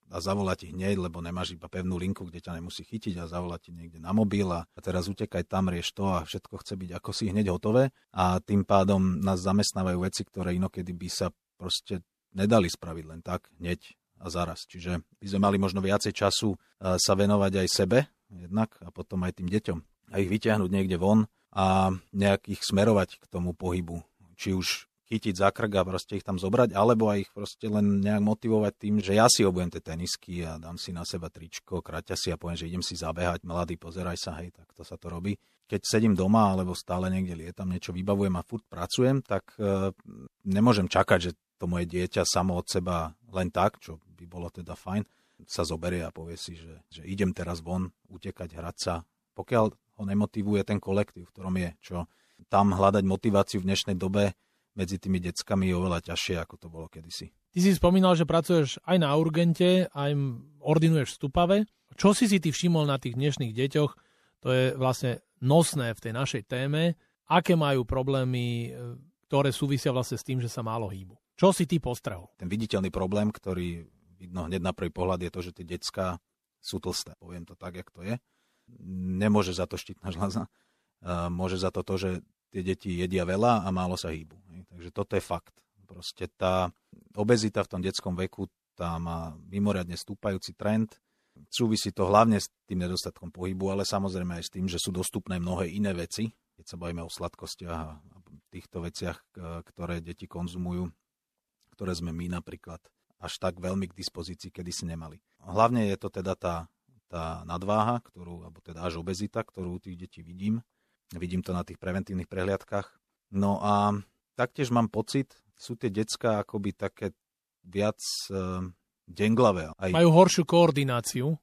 a, zavolá ti hneď, lebo nemáš iba pevnú linku, kde ťa nemusí chytiť a zavolá ti niekde na mobil a, teraz utekaj tam, rieš to a všetko chce byť ako si hneď hotové. A tým pádom nás zamestnávajú veci, ktoré inokedy by sa proste nedali spraviť len tak hneď a zaraz. Čiže by sme mali možno viacej času sa venovať aj sebe, jednak a potom aj tým deťom. A ich vyťahnuť niekde von a nejak ich smerovať k tomu pohybu. Či už chytiť za krk a proste ich tam zobrať, alebo ich proste len nejak motivovať tým, že ja si obujem tie tenisky a dám si na seba tričko, kráťa si a poviem, že idem si zabehať, mladý, pozeraj sa, hej, tak to sa to robí. Keď sedím doma, alebo stále niekde lietam, niečo vybavujem a furt pracujem, tak nemôžem čakať, že to moje dieťa samo od seba len tak, čo by bolo teda fajn, sa zoberie a povie si, že, že idem teraz von, utekať hrať sa. pokiaľ ho nemotivuje ten kolektív, v ktorom je. Čo tam hľadať motiváciu v dnešnej dobe medzi tými deckami je oveľa ťažšie, ako to bolo kedysi. Ty si spomínal, že pracuješ aj na Urgente, aj ordinuješ v Stupave. Čo si si ty všimol na tých dnešných deťoch, to je vlastne nosné v tej našej téme, aké majú problémy, ktoré súvisia vlastne s tým, že sa málo hýbu. Čo si ty postrehol? Ten viditeľný problém, ktorý vidno hneď na prvý pohľad, je to, že tie detská sú tlsté. Poviem to tak, jak to je. Nemôže za to štítna žľaza. Môže za to to, že tie deti jedia veľa a málo sa hýbu. Takže toto je fakt. Proste tá obezita v tom detskom veku, tá má mimoriadne stúpajúci trend. Súvisí to hlavne s tým nedostatkom pohybu, ale samozrejme aj s tým, že sú dostupné mnohé iné veci. Keď sa bavíme o sladkostiach a týchto veciach, ktoré deti konzumujú, ktoré sme my napríklad až tak veľmi k dispozícii, kedy si nemali. Hlavne je to teda tá, tá nadváha, ktorú, alebo teda až obezita, ktorú u tých detí vidím. Vidím to na tých preventívnych prehliadkách. No a taktiež mám pocit, sú tie decka akoby také viac uh, denglavé. Aj Majú horšiu koordináciu.